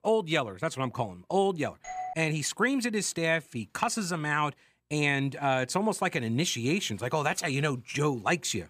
old yellers that's what i'm calling him old yeller and he screams at his staff he cusses them out and uh, it's almost like an initiation it's like oh that's how you know joe likes you